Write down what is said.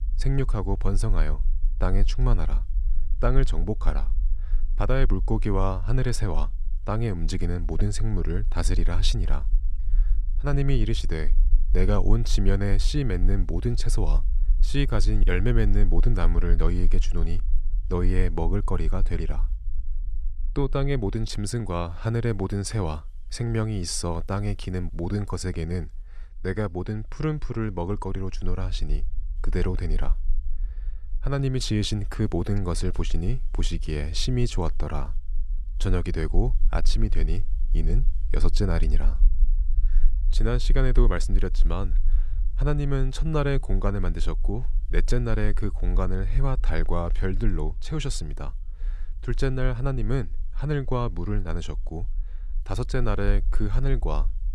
생육하고 번성하여 땅에 충만하라. 땅을 정복하라. 바다의 물고기와 하늘의 새와 땅에 움직이는 모든 생물을 다스리라 하시니라. 하나님이 이르시되, 내가 온 지면에 씨 맺는 모든 채소와 씨 가진 열매 맺는 모든 나무를 너희에게 주노니 너희의 먹을거리가 되리라. 또 땅의 모든 짐승과 하늘의 모든 새와 생명이 있어 땅에 기는 모든 것에게는 내가 모든 푸른 풀을 먹을거리로 주노라 하시니 그대로 되니라. 하나님이 지으신 그 모든 것을 보시니 보시기에 심히 좋았더라 저녁이 되고 아침이 되니 이는 여섯째 날이니라 지난 시간에도 말씀드렸지만 하나님은 첫날에 공간을 만드셨고 넷째 날에 그 공간을 해와 달과 별들로 채우셨습니다. 둘째 날 하나님은 하늘과 물을 나누셨고 다섯째 날에 그 하늘과